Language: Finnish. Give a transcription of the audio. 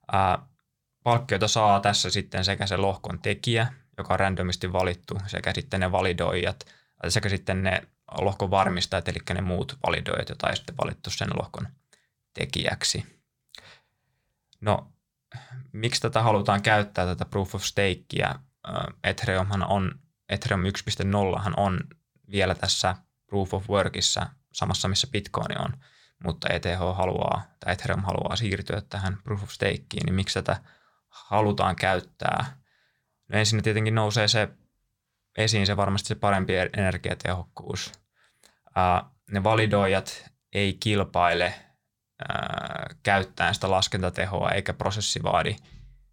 Palkkiota saa tässä sitten sekä se lohkon tekijä, joka on randomisti valittu, sekä sitten ne validoijat, sekä sitten ne lohkon varmistajat, eli ne muut validoit, jotain sitten valittu sen lohkon tekijäksi. No, miksi tätä halutaan käyttää, tätä proof of stakea? Ethereum, Ethereum 1.0 on vielä tässä proof of workissa samassa, missä Bitcoin on, mutta ETH haluaa, tai Ethereum haluaa siirtyä tähän proof of stakeiin, niin miksi tätä halutaan käyttää? No ensin tietenkin nousee se esiin se varmasti se parempi energiatehokkuus, Uh, ne validoijat ei kilpaile uh, käyttäen sitä laskentatehoa eikä prosessi vaadi uh,